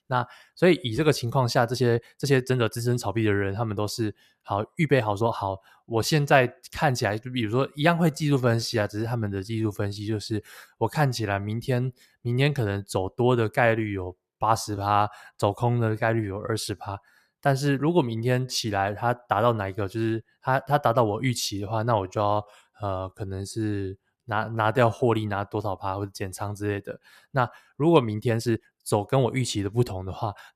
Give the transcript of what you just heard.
那所以以这个情况下，这些这些真的资深炒币的人，他们都是好预备好说好。我现在看起来，就比如说一样会技术分析啊，只是他们的技术分析就是，我看起来明天明天可能走多的概率有八十趴，走空的概率有二十趴。但是如果明天起来它达到哪一个，就是它它达到我预期的话，那我就要呃可能是拿拿掉获利拿多少趴或者减仓之类的。那如果明天是。走跟我预期的不同的话，